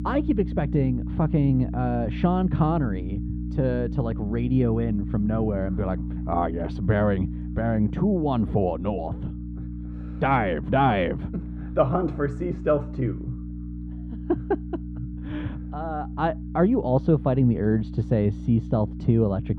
I keep expecting fucking uh, Sean Connery to to like radio in from nowhere and be like, "Ah oh, yes, bearing bearing two one four north, dive, dive." the hunt for Sea Stealth Two. Uh I are you also fighting the urge to say sea stealth 2 electric